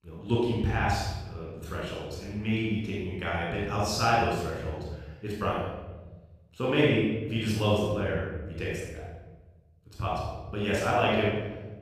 you know, looking past uh, the thresholds and maybe taking a guy a bit outside those thresholds? It's Brian. So maybe if he just loves the player, he takes the guy. It's possible. But yes, I like him.